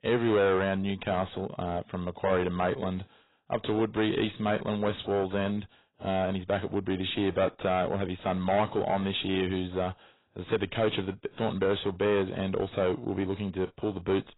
Everywhere around Newcastle, uh, from Macquarie to Maitland, up to Woodbury, East Maitland, West Walls End, uh, and he's back at Woodbury this year. But uh, we'll have his son Michael on this year, who's, uh, as I said, the coach of the Thornton Beresfield Bears, and also will be looking to pull the boots